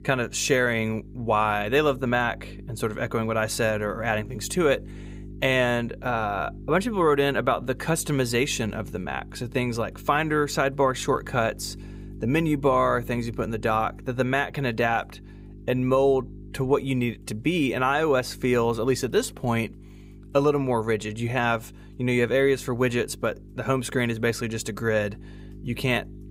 kind of sharing why they love the Mac and sort of echoing what I said or adding things to it. And uh, a bunch of people wrote in about the customization of the Mac. So things like finder sidebar shortcuts, the menu bar, things you put in the dock, that the Mac can adapt and mold to what you need it to be. And iOS feels, at least at this point, a little more rigid. You have, you know, you have areas for widgets, but the home screen is basically just a grid. You can't